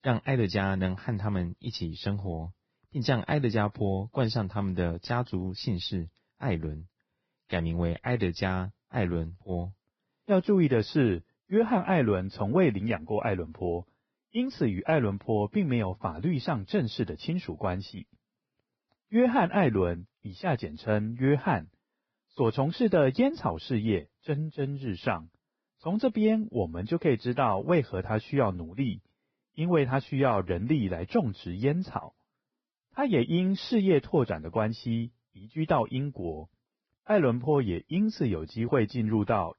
让爱德加能和他们一起生活，并将爱德加坡冠上他们的家族姓氏艾伦，改名为埃德加·艾伦坡。要注意的是，约翰·艾伦从未领养过艾伦坡，因此与艾伦坡并没有法律上正式的亲属关系。约翰·艾伦（以下简称约翰）所从事的烟草事业蒸蒸日上。从这边，我们就可以知道为何他需要努力，因为他需要人力来种植烟草。他也因事业拓展的关系移居到英国，艾伦坡也因此有机会进入到